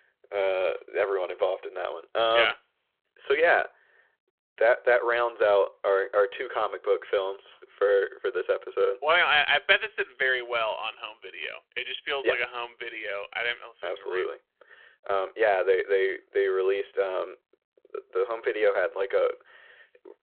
everyone involved in that one um yeah. so yeah that, that rounds out our, our two comic book films for, for this episode. Well, I, I bet this did very well on home video. It just feels yes. like a home video. I didn't absolutely. Um, yeah they, they, they released um the home video had like a